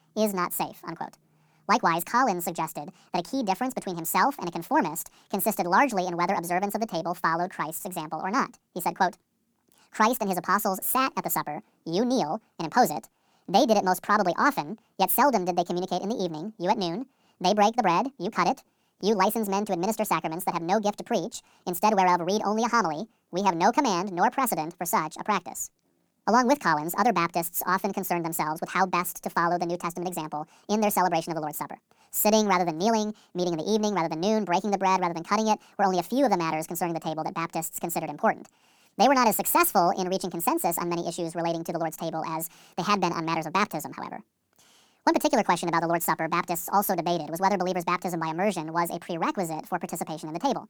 is not safe. Unquote. likewise collins suggested that a key difference between himself and a conformist. Consisted largely in whether observance of the table followed Christ's example or not. He said, quote, Christ and his apostles sat at the supper, you kneel and impose it. They did it most probably often, yet seldom did they communicate in the evening, you at noon. They break the bread, you cut it. You license men to administer sacraments that have no gift to preach, instead whereof read only a homily. We have no command nor precedent for such a practice. Along with Collins, other Baptists often concerned themselves with how best to follow the New Testament example in their celebration of the Lord's Supper. Sitting rather than kneeling, meeting in the evening rather than noon, breaking the bread rather than cutting it, were only a few of the matters concerning the table that Baptists considered important. They were not as successful in reaching consensus on many issues relating to the Lord's table as they had been on matters of baptism, however. One particular question about the Lord's Supper Baptists also debated was whether believers' baptism by immersion was a prerequisite for participation in the table,